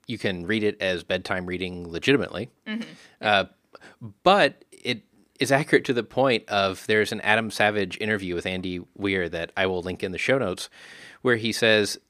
you can read it as bedtime reading legitimately. Mm-hmm. Uh, but it is accurate to the point of there's an Adam Savage interview with Andy Weir that I will link in the show notes, where he says